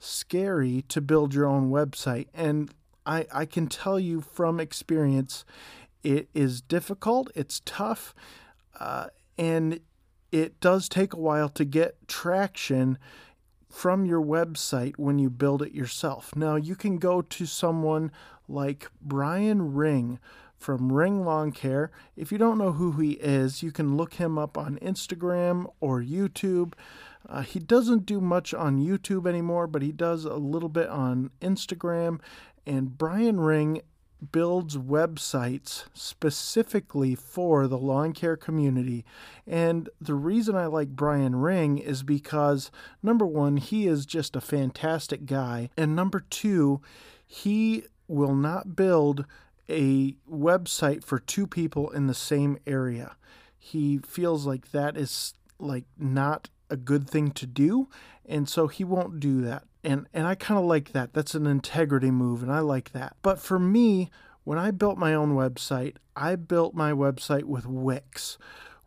scary to build your own website. And I, I can tell you from experience, it is difficult, it's tough, uh, and it does take a while to get traction from your website when you build it yourself. Now, you can go to someone like Brian Ring. From Ring Lawn Care. If you don't know who he is, you can look him up on Instagram or YouTube. Uh, he doesn't do much on YouTube anymore, but he does a little bit on Instagram. And Brian Ring builds websites specifically for the lawn care community. And the reason I like Brian Ring is because number one, he is just a fantastic guy. And number two, he will not build a website for two people in the same area. He feels like that is like not a good thing to do and so he won't do that. And and I kind of like that. That's an integrity move and I like that. But for me, when I built my own website, I built my website with Wix.